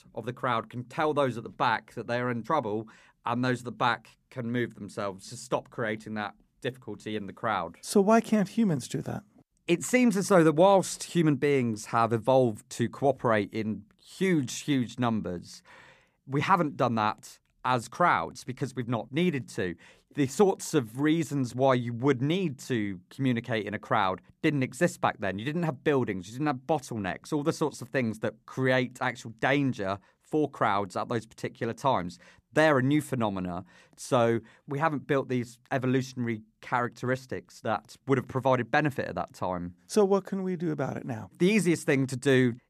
of the crowd can tell those at the back that they are in trouble, and those at the back can move themselves to stop creating that difficulty in the crowd. So, why can't humans do that? It seems as though that whilst human beings have evolved to cooperate in huge, huge numbers, we haven't done that as crowds because we've not needed to. The sorts of reasons why you would need to communicate in a crowd didn't exist back then. You didn't have buildings, you didn't have bottlenecks, all the sorts of things that create actual danger. Crowds at those particular times. They're a new phenomena. So we haven't built these evolutionary characteristics that would have provided benefit at that time. So, what can we do about it now? The easiest thing to do